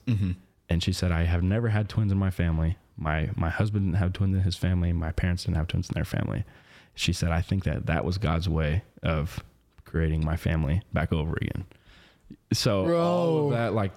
mm-hmm. and she said i have never had twins in my family my my husband didn't have twins in his family my parents didn't have twins in their family she said i think that that was god's way of creating my family back over again so Bro. all of that like